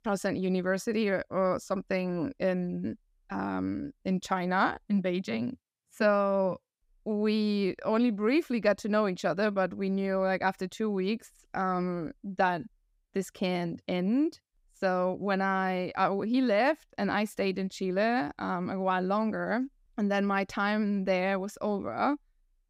a um university or, or something in um, in China in Beijing. So we only briefly got to know each other, but we knew like after two weeks um, that this can't end so when i uh, he left and i stayed in chile um, a while longer and then my time there was over